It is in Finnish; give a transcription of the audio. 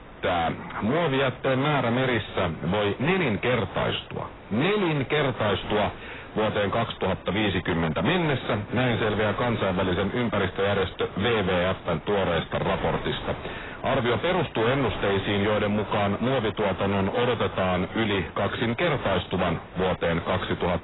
Muovijätteen määrä merissä voi nelinkertaistua nelinkertaistua vuoteen 2050 mennessä. Näin selviää kansainvälisen ympäristöjärjestö WWFn tuoreesta raportista. Arvio perustuu ennusteisiin, joiden mukaan muovituotannon odotetaan yli kaksinkertaistuvan vuoteen